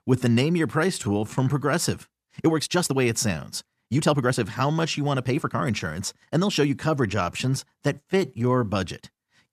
with the Name Your Price tool from Progressive. It works just the way it sounds. You tell Progressive how much you want to pay for car insurance, and they'll show you coverage options that fit your budget.